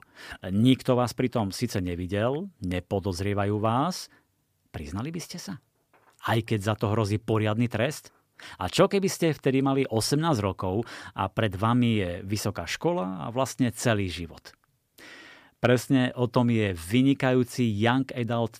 Nikto vás pritom síce nevidel, nepodozrievajú vás, priznali by ste sa? Aj keď za to hrozí poriadny trest? A čo keby ste vtedy mali 18 rokov a pred vami je vysoká škola a vlastne celý život? Presne o tom je vynikajúci young adult